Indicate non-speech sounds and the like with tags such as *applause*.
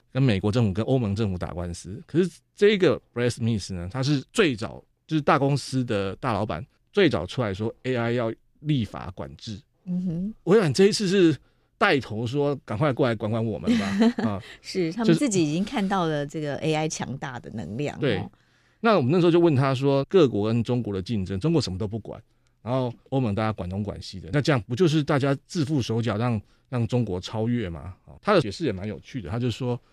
跟美国政府、跟欧盟政府打官司。可是这一个 Brad Smith 呢，他是最早就是大公司的大老板，最早出来说 AI 要立法管制。嗯哼，微软这一次是。带头说：“赶快过来管管我们吧！” *laughs* 啊，是、就是、他们自己已经看到了这个 AI 强大的能量。对，哦、那我们那时候就问他说：“各国跟中国的竞争，中国什么都不管，然后欧盟大家管东管西的，那这样不就是大家自负手脚让，让让中国超越吗、哦？”他的解释也蛮有趣的。他就说